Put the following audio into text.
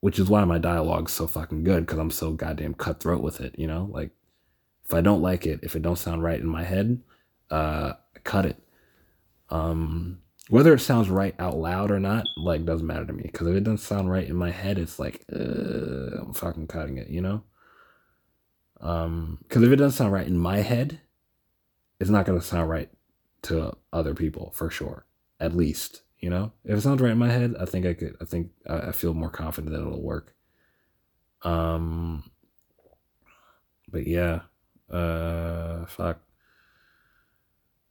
which is why my dialogue's so fucking good because i'm so goddamn cutthroat with it you know like if i don't like it if it don't sound right in my head uh I cut it um whether it sounds right out loud or not like doesn't matter to me because if it doesn't sound right in my head it's like uh i'm fucking cutting it you know um because if it doesn't sound right in my head it's not gonna sound right to other people for sure at least you know if it sounds right in my head i think i could i think uh, i feel more confident that it'll work um but yeah uh fuck